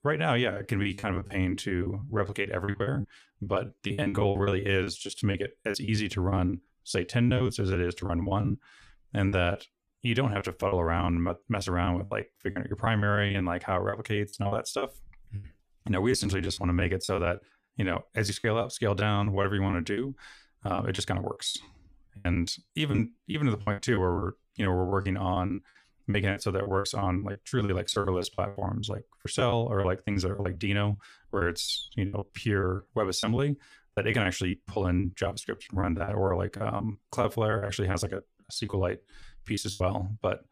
right now, yeah, it can be kind of a pain to replicate everywhere. But the end goal really is just to make it as easy to run, say, 10 nodes as it is to run one. And that, you don't have to fuddle around, mess around with like figuring out your primary and like how it replicates and all that stuff. Mm. You know, we essentially just want to make it so that you know, as you scale up, scale down, whatever you want to do, uh, it just kind of works. And even even to the point too where we're you know we're working on making it so that it works on like truly like serverless platforms like forcel or like things that are like Dino where it's you know pure web assembly, that it can actually pull in JavaScript and run that or like um, Cloudflare actually has like a, a SQLite piece as well but